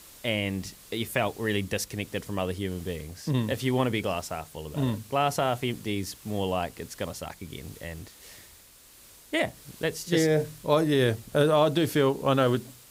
and you felt really disconnected from other human beings. Mm. If you want to be glass half full about mm. it, glass half empty is more like it's going to suck again, and. Yeah, that's just. Yeah. Oh, yeah, I do feel, I know